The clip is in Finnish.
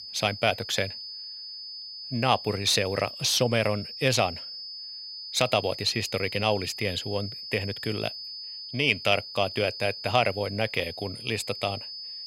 sain päätökseen naapuriseura Someron Esan. Satavuotishistoriikin Aulistien suu on tehnyt kyllä niin tarkkaa työtä, että harvoin näkee, kun listataan